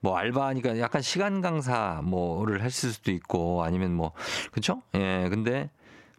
뭐 알바하니까 약간 시간 강사 뭐를 할 수도 있고 아니면 뭐 그렇죠? 예, 근데